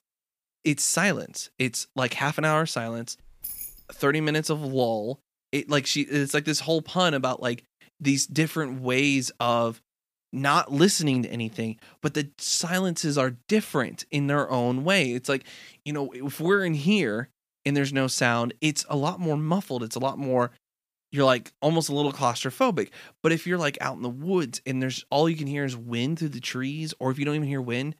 It's silence. It's like half an hour of silence, thirty minutes of lull. It like she. It's like this whole pun about like these different ways of not listening to anything but the silences are different in their own way it's like you know if we're in here and there's no sound it's a lot more muffled it's a lot more you're like almost a little claustrophobic but if you're like out in the woods and there's all you can hear is wind through the trees or if you don't even hear wind